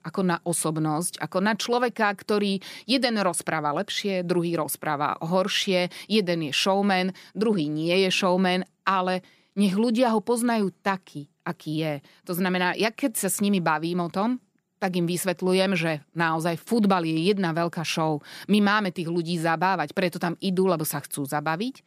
ako na osobnosť, ako na človeka, ktorý jeden rozpráva lepšie, druhý rozpráva horšie, jeden je showman, druhý nie je showman, ale nech ľudia ho poznajú taký, aký je. To znamená, ja keď sa s nimi bavím o tom, tak im vysvetľujem, že naozaj futbal je jedna veľká show. My máme tých ľudí zabávať, preto tam idú, lebo sa chcú zabaviť.